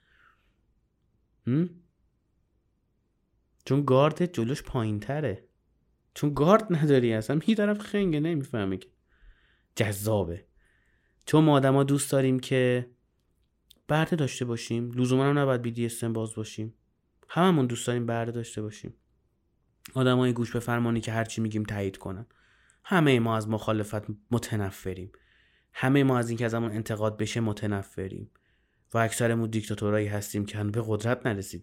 چون گارد جلوش پایین تره چون گارد نداری اصلا هی طرف خنگه نمیفهمه که جذابه چون ما آدم ها دوست داریم که برده داشته باشیم لزومن هم نباید بی باز باشیم هممون دوست داریم برده داشته باشیم آدم های گوش به فرمانی که هرچی میگیم تایید کنن همه ای ما از مخالفت متنفریم همه ما از اینکه ازمون انتقاد بشه متنفریم و اکثرمون دیکتاتورایی هستیم که هنو به قدرت